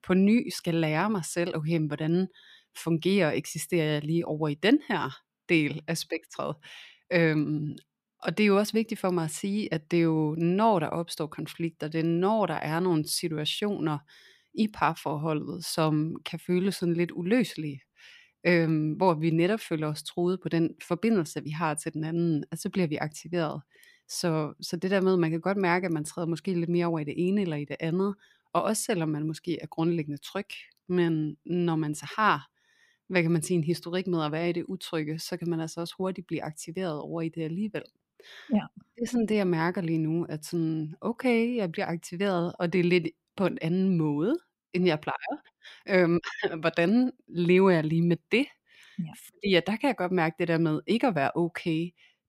på ny skal lære mig selv, okay, hvordan fungerer og eksisterer jeg lige over i den her del af spektret, øhm, og det er jo også vigtigt for mig at sige, at det er jo når der opstår konflikter, det er når der er nogle situationer i parforholdet, som kan føles sådan lidt uløselige Øhm, hvor vi netop føler os troet på den forbindelse, vi har til den anden, at så bliver vi aktiveret. Så, så det der med, at man kan godt mærke, at man træder måske lidt mere over i det ene eller i det andet, og også selvom man måske er grundlæggende tryg, men når man så har, hvad kan man sige, en historik med at være i det utrygge, så kan man altså også hurtigt blive aktiveret over i det alligevel. Ja. Det er sådan det, jeg mærker lige nu, at sådan, okay, jeg bliver aktiveret, og det er lidt på en anden måde, end jeg plejer. Øhm, hvordan lever jeg lige med det? Yes. Fordi ja, der kan jeg godt mærke det der med at ikke at være okay.